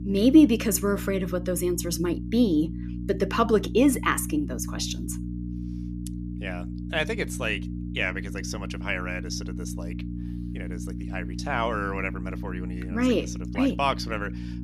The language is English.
maybe because we're afraid of what those answers might be, but the public is asking those questions. Yeah. And I think it's like, yeah, because like so much of higher ed is sort of this, like, you know, it is like the ivory tower or whatever metaphor you want to use, you know, right. it's like sort of black right. box, or whatever.